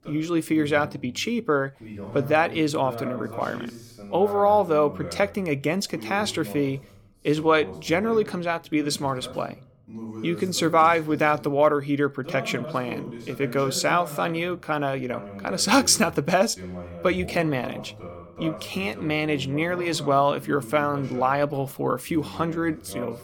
usually figures out to be cheaper but that is often a requirement. Overall, though, protecting against catastrophe is what generally comes out to be the smartest play. You can survive without the water heater protection plan. If it goes south on you, kind of, you know, kind of sucks. Not the best, but you can manage. You can't manage nearly as well if you're found liable for a few hundreds, you know,